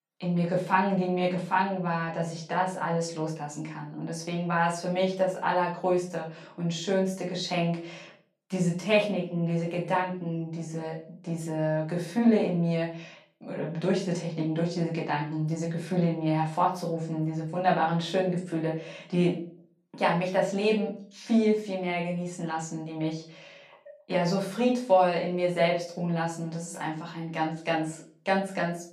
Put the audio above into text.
in mir gefangen, die in mir gefangen war, dass ich das alles loslassen kann und deswegen war es für mich das allergrößte und schönste Geschenk. Diese Techniken, diese Gedanken, diese, diese Gefühle in mir, durch diese Techniken, durch diese Gedanken, diese Gefühle in mir hervorzurufen, diese wunderbaren, schönen Gefühle, die, ja, mich das Leben viel, viel mehr genießen lassen, die mich, ja, so friedvoll in mir selbst ruhen lassen. Und das ist einfach ein ganz, ganz, ganz, ganz